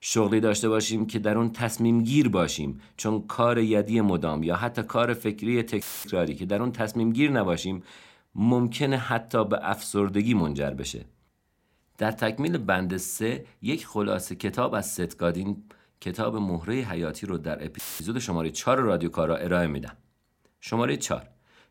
شغلی داشته باشیم که در اون تصمیم گیر باشیم چون کار یدی مدام یا حتی کار فکری تکراری که در اون تصمیم گیر نباشیم ممکنه حتی به افسردگی منجر بشه در تکمیل بند سه یک خلاصه کتاب از ستگادین کتاب مهره حیاتی رو در اپیزود شماره چار رادیو را ارائه میدم شماره چار